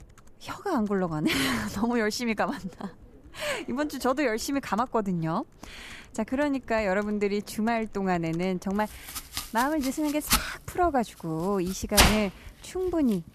혀가 안 굴러가네 너무 열심히 감았나 이번 주 저도 열심히 감았거든요 자 그러니까 여러분들이 주말 동안에는 정말 마음을 느슨하게 싹 풀어가지고 이 시간을 충분히